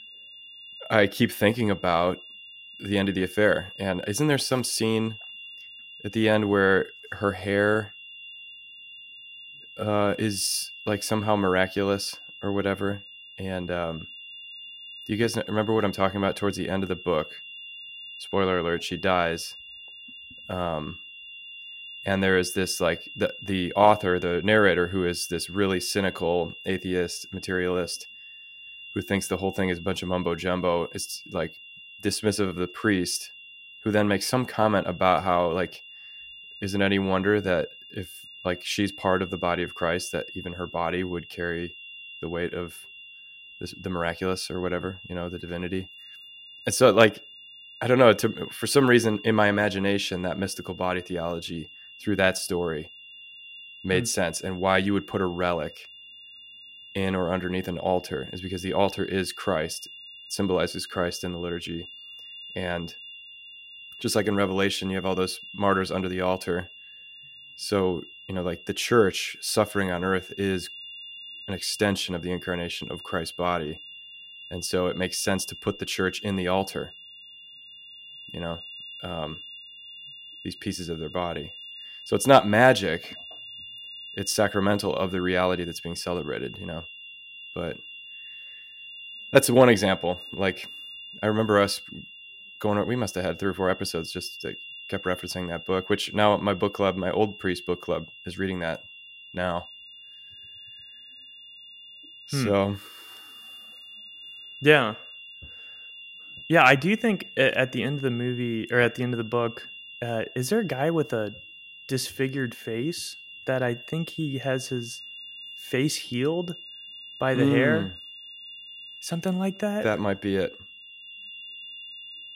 i keep thinking about the end of the affair and isn't there some scene at the end where her hair uh is like somehow miraculous or whatever and um do you guys remember what I'm talking about towards the end of the book? Spoiler alert: she dies, um, and there is this like the the author, the narrator, who is this really cynical atheist materialist who thinks the whole thing is a bunch of mumbo jumbo. Is like dismissive of the priest, who then makes some comment about how like isn't any wonder that if like she's part of the body of Christ that even her body would carry the weight of. This, the miraculous, or whatever, you know, the divinity. And so, like, I don't know, to, for some reason, in my imagination, that mystical body theology through that story made mm-hmm. sense. And why you would put a relic in or underneath an altar is because the altar is Christ, it symbolizes Christ in the liturgy. And just like in Revelation, you have all those martyrs under the altar. So, you know, like the church suffering on earth is an extension of the incarnation of Christ's body. And so it makes sense to put the church in the altar, you know, um, these pieces of their body. So it's not magic. It's sacramental of the reality that's being celebrated, you know, but that's one example. Like I remember us going, we must've had three or four episodes just to kept referencing that book, which now at my book club, my old priest book club is reading that now. So, hmm. yeah, yeah, I do think at the end of the movie or at the end of the book, uh, is there a guy with a disfigured face that I think he has his face healed by the mm. hair, something like that? That might be it.